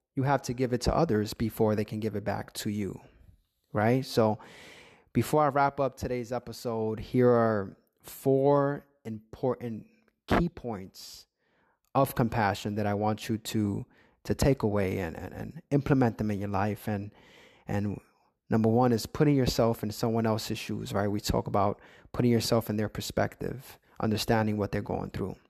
you have to give it to others before they can give it back to you, right? So, before I wrap up today's episode, here are four important key points of compassion that I want you to, to take away and, and, and implement them in your life. And, and number one is putting yourself in someone else's shoes, right? We talk about putting yourself in their perspective. Understanding what they're going through.